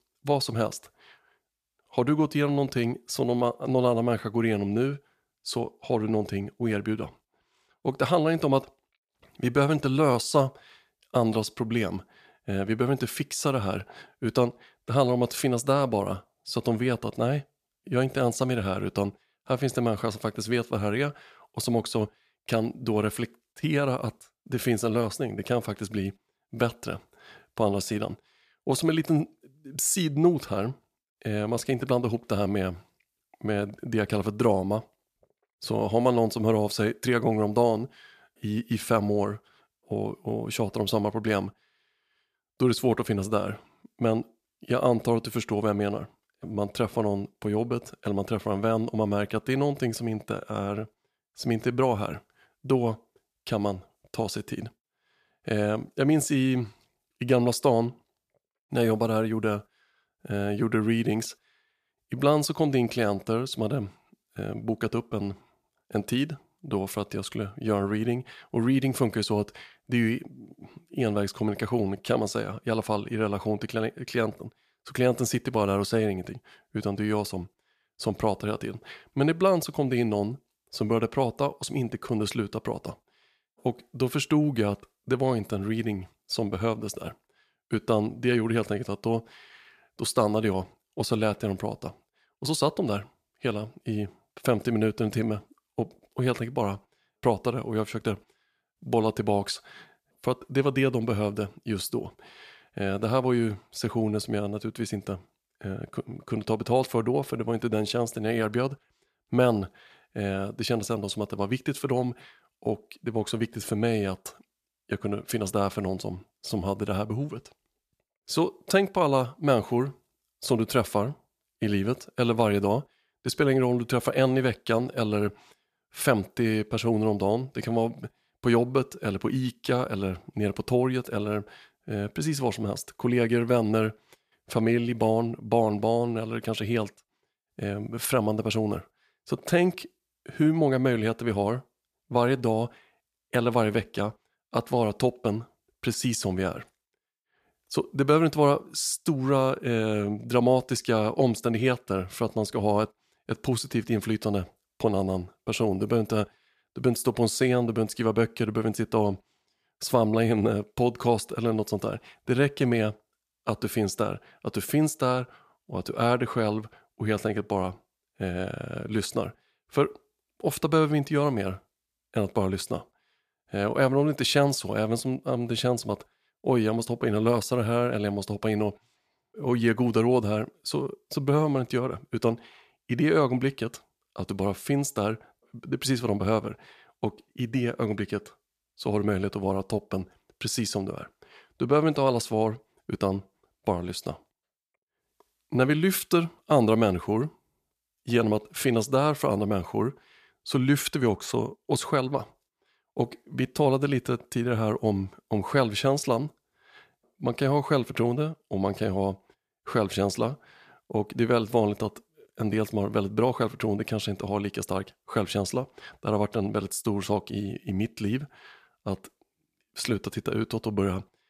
vad som helst. Har du gått igenom någonting som någon annan människa går igenom nu så har du någonting att erbjuda. Och det handlar inte om att vi behöver inte lösa andras problem. Eh, vi behöver inte fixa det här. Utan det handlar om att finnas där bara. Så att de vet att nej, jag är inte ensam i det här. Utan här finns det en människa som faktiskt vet vad det här är. Och som också kan då reflektera att det finns en lösning. Det kan faktiskt bli bättre på andra sidan. Och som en liten sidnot här. Eh, man ska inte blanda ihop det här med, med det jag kallar för drama. Så har man någon som hör av sig tre gånger om dagen. I, i fem år och, och tjatar om samma problem då är det svårt att finnas där. Men jag antar att du förstår vad jag menar. Man träffar någon på jobbet eller man träffar en vän och man märker att det är någonting som inte är, som inte är bra här. Då kan man ta sig tid. Eh, jag minns i, i Gamla stan när jag jobbade här och gjorde, eh, gjorde readings. Ibland så kom det in klienter som hade eh, bokat upp en, en tid då för att jag skulle göra en reading. Och reading funkar ju så att det är ju envägskommunikation kan man säga, i alla fall i relation till klienten. Så klienten sitter bara där och säger ingenting utan det är jag som, som pratar hela tiden. Men ibland så kom det in någon som började prata och som inte kunde sluta prata. Och då förstod jag att det var inte en reading som behövdes där. Utan det jag gjorde helt enkelt var att då, då stannade jag och så lät jag dem prata. Och så satt de där hela i 50 minuter, en timme och helt enkelt bara pratade och jag försökte bolla tillbaks för att det var det de behövde just då. Det här var ju sessioner som jag naturligtvis inte kunde ta betalt för då för det var inte den tjänsten jag erbjöd. Men det kändes ändå som att det var viktigt för dem och det var också viktigt för mig att jag kunde finnas där för någon som hade det här behovet. Så tänk på alla människor som du träffar i livet eller varje dag. Det spelar ingen roll om du träffar en i veckan eller 50 personer om dagen. Det kan vara på jobbet eller på Ica eller nere på torget eller eh, precis var som helst. Kollegor, vänner, familj, barn, barnbarn eller kanske helt eh, främmande personer. Så tänk hur många möjligheter vi har varje dag eller varje vecka att vara toppen precis som vi är. Så det behöver inte vara stora eh, dramatiska omständigheter för att man ska ha ett, ett positivt inflytande på en annan person. Du behöver, inte, du behöver inte stå på en scen, du behöver inte skriva böcker, du behöver inte sitta och svamla i en podcast eller något sånt där. Det räcker med att du finns där, att du finns där och att du är dig själv och helt enkelt bara eh, lyssnar. För ofta behöver vi inte göra mer än att bara lyssna. Eh, och även om det inte känns så, även om det känns som att oj, jag måste hoppa in och lösa det här eller jag måste hoppa in och, och ge goda råd här så, så behöver man inte göra det. Utan i det ögonblicket att du bara finns där. Det är precis vad de behöver och i det ögonblicket så har du möjlighet att vara toppen precis som du är. Du behöver inte ha alla svar utan bara lyssna. När vi lyfter andra människor genom att finnas där för andra människor så lyfter vi också oss själva och vi talade lite tidigare här om, om självkänslan. Man kan ju ha självförtroende och man kan ju ha självkänsla och det är väldigt vanligt att en del som har väldigt bra självförtroende kanske inte har lika stark självkänsla. Det här har varit en väldigt stor sak i, i mitt liv att sluta titta utåt och börja